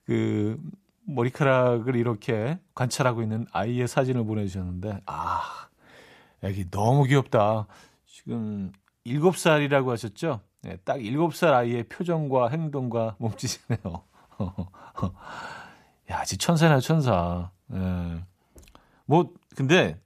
그, 머리카락을 이렇게 관찰하고 있는 아이의 사진을 보내주셨는데, 아, 애기 너무 귀엽다. 지금, 7 살이라고 하셨죠? 예, 딱7살 아이의 표정과 행동과 몸짓이네요. 야, 진 천사네, 천사. 예. 뭐, 근데,